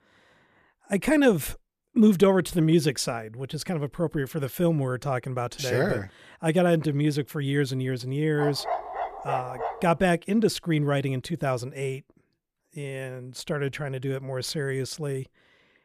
i kind of moved over to the music side which is kind of appropriate for the film we're talking about today sure. i got into music for years and years and years uh, got back into screenwriting in 2008 and started trying to do it more seriously